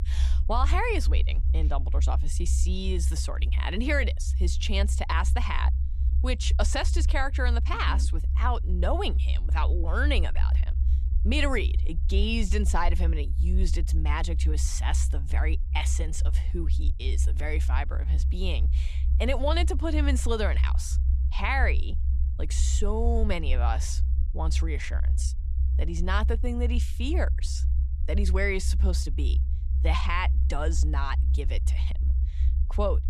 While Harry is waiting in Dumbledore's office, he sees the sorting hat. And here it is, his chance to ask the hat, which assessed his character in the past mm-hmm. without knowing him, without learning about him. It made a read. It gazed inside of him and it used its magic to assess the very essence of who he is, the very fiber of his being. And it wanted to put him in Slytherin House. Harry, like so many of us, wants reassurance that he's not the thing that he fears, that he's where he's supposed to be. The hat does not give it to him. Quote